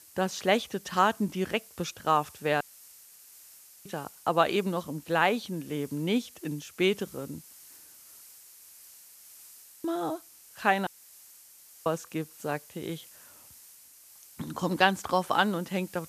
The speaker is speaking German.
dass schlechte Taten direkt bestraft werden später, aber eben noch im gleichen Leben, nicht in späteren. Lebenskarma? Keine sowas gibt, sagte ich. Kommt ganz drauf an und hängt doch